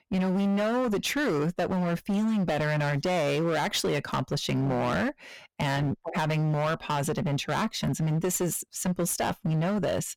you know, we know the truth that when we're feeling better in our day, we're actually accomplishing more and having more positive interactions? I mean, this is simple stuff. We know this.